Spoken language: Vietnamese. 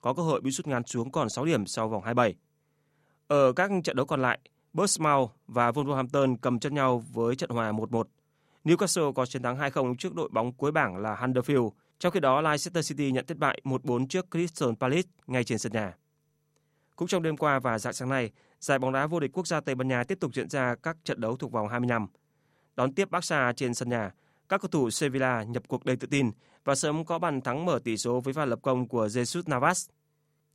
có cơ hội bị rút ngắn xuống còn 6 điểm sau vòng 27. Ở các trận đấu còn lại, Bournemouth và Wolverhampton cầm chân nhau với trận hòa 1-1. Newcastle có chiến thắng 2-0 trước đội bóng cuối bảng là Huddersfield trong khi đó, Leicester City nhận thất bại 1-4 trước Crystal Palace ngay trên sân nhà. Cũng trong đêm qua và dạng sáng nay, giải bóng đá vô địch quốc gia Tây Ban Nha tiếp tục diễn ra các trận đấu thuộc vòng 20 năm. Đón tiếp bác trên sân nhà, các cầu thủ Sevilla nhập cuộc đầy tự tin và sớm có bàn thắng mở tỷ số với pha lập công của Jesus Navas.